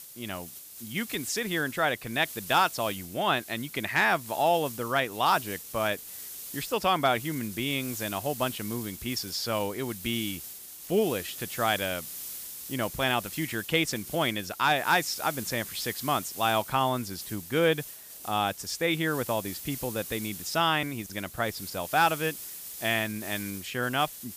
you know, you can sit here and try to connect the dots all you want and you can have all of the right logic, but you're still talking about human beings and a whole bunch of moving pieces so it would be foolish to try to you know plan out the future case in point is i, I i've been saying for six months lyle collins is too good uh, to stay here with all these people that they need to sign he's going to price himself out of it and And sure enough,